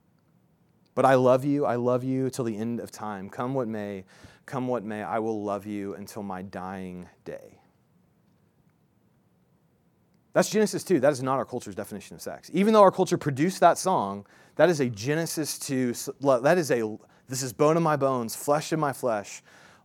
but I love you, I love you till the end of time. Come what may, come what may, I will love you until my dying day. That's Genesis 2. That is not our culture's definition of sex. Even though our culture produced that song, that is a Genesis to That is a this is bone of my bones, flesh of my flesh,